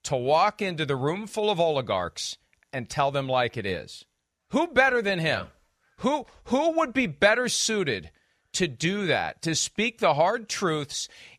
to walk into the room full of oligarchs and tell them like it is? Who better than him? Who who would be better suited? To do that, to speak the hard truths